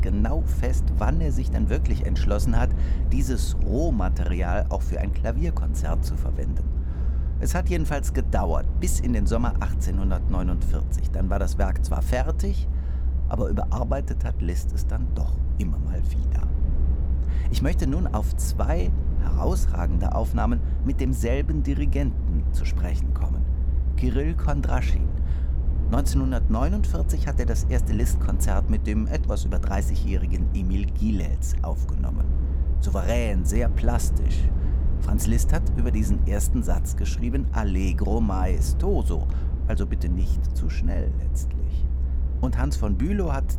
genau fest, wann er sich dann wirklich entschlossen hat, dieses Rohmaterial auch für ein Klavierkonzert zu verwenden. Es hat jedenfalls gedauert bis in den Sommer 1849. Dann war das Werk zwar fertig, aber überarbeitet hat lässt es dann doch immer mal wieder. Ich möchte nun auf zwei herausragende Aufnahmen mit demselben Dirigenten zu sprechen kommen. Kirill Kondraschin, 1949 hat er das erste list konzert mit dem etwas über 30-jährigen Emil Gilels aufgenommen. Souverän, sehr plastisch. Franz Liszt hat über diesen ersten Satz geschrieben: Allegro maestoso, also bitte nicht zu schnell letztlich. Und Hans von Bülow hat